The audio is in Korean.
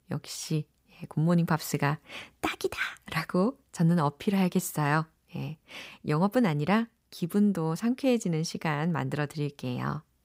역시 예, 굿모닝 팝스가 딱이다! 라고 저는 어필을 하겠어요. 예. 영업뿐 아니라 기분도 상쾌해지는 시간 만들어 드릴게요.